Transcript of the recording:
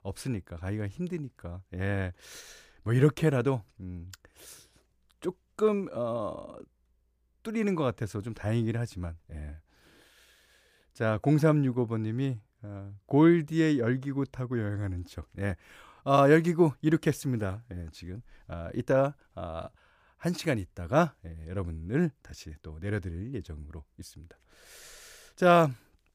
없으니까 가기가 힘드니까 예뭐 이렇게라도 음 조금 어 뚫리는 것 같아서 좀 다행이긴 하지만 예. 자, 0365번 님이 어 골디에 열기구 타고 여행하는 쪽. 예. 아, 열기구 이렇게 했습니다. 예, 지금. 아, 이따 아1 시간 있다가 예, 여러분을 다시 또 내려드릴 예정으로 있습니다. 자